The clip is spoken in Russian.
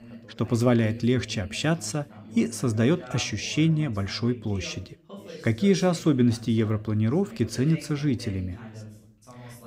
что позволяет легче общаться и создает ощущение большой площади. Какие же особенности европланировки ценятся жителями?